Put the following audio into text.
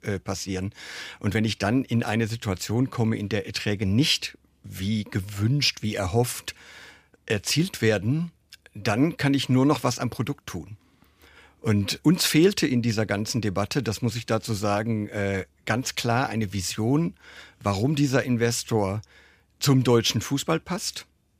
passieren und wenn ich dann in eine Situation komme, in der Erträge nicht wie gewünscht, wie erhofft erzielt werden, dann kann ich nur noch was am Produkt tun. Und uns fehlte in dieser ganzen Debatte, das muss ich dazu sagen, ganz klar eine Vision, warum dieser Investor zum deutschen Fußball passt.